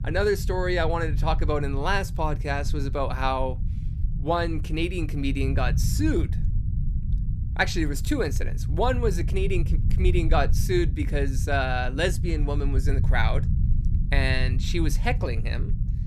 Another story I wanted to talk about in the last podcast was about how one Canadian comedian got sued. Actually, there was two incidents. One was a Canadian com- comedian got sued because a uh, lesbian woman was in the crowd and she was heckling him.